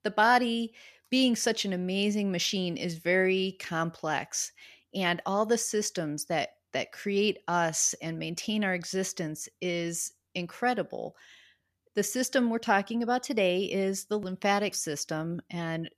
the body being such an amazing machine is very complex and all the systems that that create us and maintain our existence is incredible the system we're talking about today is the lymphatic system, and